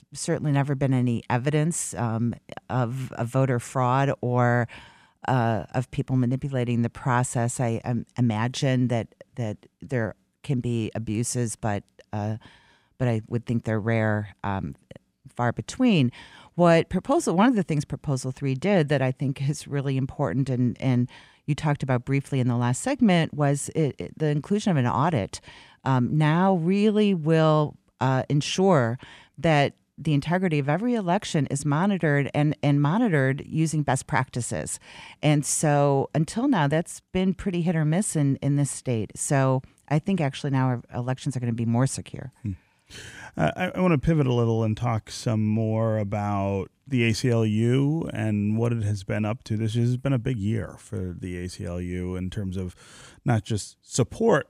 certainly never been any evidence um, of, of voter fraud or uh, of people manipulating the process. I um, imagine that that there can be abuses, but uh, but I would think they're rare, um, far between what proposal one of the things proposal three did that i think is really important and, and you talked about briefly in the last segment was it, it, the inclusion of an audit um, now really will uh, ensure that the integrity of every election is monitored and, and monitored using best practices and so until now that's been pretty hit or miss in, in this state so i think actually now our elections are going to be more secure mm. Uh, I, I want to pivot a little and talk some more about the ACLU and what it has been up to. This has been a big year for the ACLU in terms of not just support